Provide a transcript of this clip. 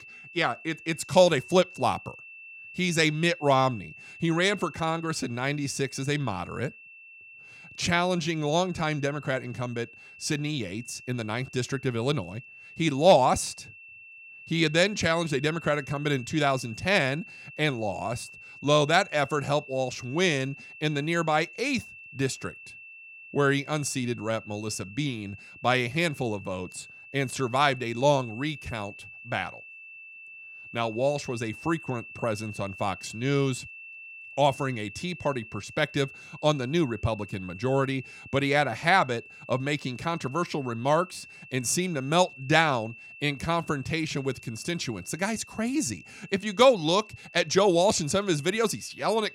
Yeah, it, it's called a flip flopper. He's a Mitt Romney. He ran for Congress in 96 as a moderate, challenging longtime Democrat incumbent Sidney Yates in the 9th District of Illinois. He lost. He had then challenged a Democratic incumbent in 2010 and lost. Lo, that effort helped Walsh win in the nearby 8th district, where he unseated Rep. Melissa Bean by a handful of votes and survived a long recount battle. Now, Walsh was a frequent presence on Fox News. Offering a Tea Party perspective on the new Republican majority, but he had a habit of making controversial remarks and seemed to melt down in confrontation with constituents. The guy's crazy. If you go look at Joe Walsh in some of his videos, he's yelling at